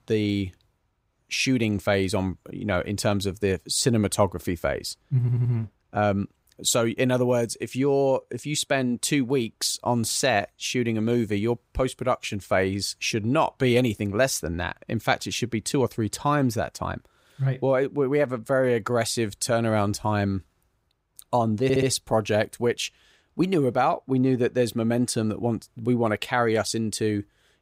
the shooting phase on you know in terms of the cinematography phase mm-hmm. um, so in other words if you're if you spend 2 weeks on set shooting a movie your post production phase should not be anything less than that in fact it should be 2 or 3 times that time right well we have a very aggressive turnaround time on this project which we knew about we knew that there's momentum that wants we want to carry us into